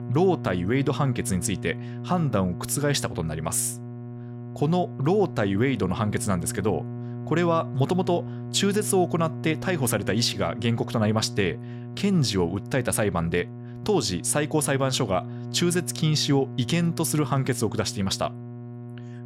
ロータイウェイド判決について判断を覆したことになります。このロータイウェイドの判決なんですけど、これはもともと中絶を行って逮捕された医師が原告となりまして、検事を訴えた裁判で、当時最高裁判所が中絶禁止を違憲とする判決を下していました。